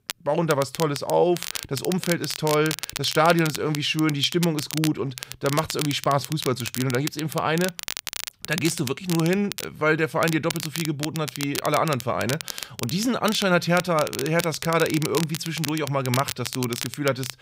Bauen da was Tolles auf, das Umfeld ist toll, das Stadion ist irgendwie schön, die Stimmung ist gut und da macht es irgendwie Spaß, Fußball zu spielen. Und da gibt es eben Vereine, da gehst du wirklich nur hin, weil der Verein dir doppelt so viel geboten hat wie alle anderen Vereine. Und diesen Anschein hat Hertha, Herthas Kader eben irgendwie zwischendurch auch mal gemacht, dass du das Gefühl hattest,